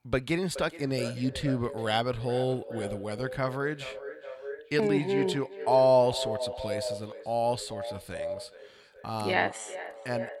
but getting stuck in a YouTube rabbit hole with weather coverage, it mm-hmm. leads you to all sorts of places and all sorts of things. Um, yes, and